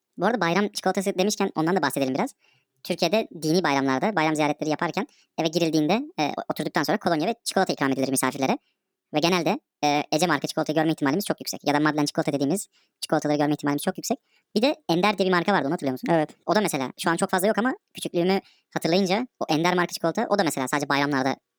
Bu arada bayram çikolatası demişken ondan da bahsedelim biraz. Türkiye'de dini bayramlarda bayram ziyaretleri yaparken eve girildiğinde, oturduktan sonra kolonya ve çikolata ikram edilir misafirlere. Ve genelde Ece marka çikolatayı görme ihtimalimiz çok yüksek. Ya da Madlen çikolata dediğimiz çikolataları görme ihtimalimiz çok yüksek. Bir de Ender diye bir marka vardı onu hatırlıyor musun? Evet. O da mesela şu an çok fazla yok ama küçüklüğümü hatırlayınca o Ender marka çikolata o da mesela sadece bayramlarda